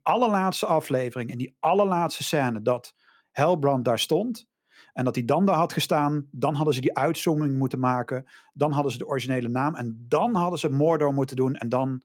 allerlaatste aflevering, in die allerlaatste scène, dat Helbrand daar stond en dat hij dan daar had gestaan, dan hadden ze die uitzooming moeten maken, dan hadden ze de originele naam en dan hadden ze Mordor moeten doen en dan